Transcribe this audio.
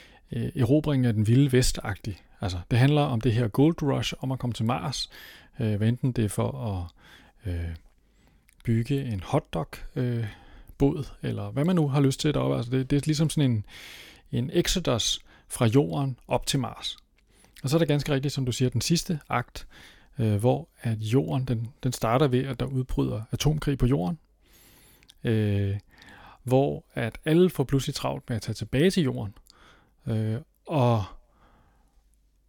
øh, erobring af den vilde vest Altså det handler om det her Gold Rush, om at komme til Mars. Øh, Venten, det er for at øh, bygge en hot øh, eller hvad man nu har lyst til deroppe. Altså, det, det er ligesom sådan en, en exodus fra jorden op til Mars. Og så er det ganske rigtigt, som du siger, den sidste akt. Æh, hvor at jorden den, den starter ved at der udbryder atomkrig på jorden, Æh, hvor at alle får pludselig travlt med at tage tilbage til jorden, Æh, og,